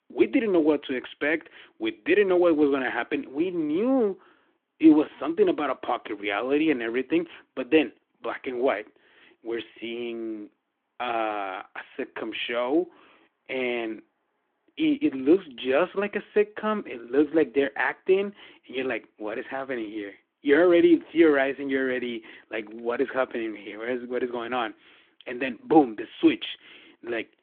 we didn't know what to expect we didn't know what was going to happen we knew it was something about a pocket reality and everything but then black and white we're seeing uh, a sitcom show and it, it looks just like a sitcom it looks like they're acting and you're like what is happening here you're already theorizing you're already like what is happening here where's is, what is going on and then boom the switch like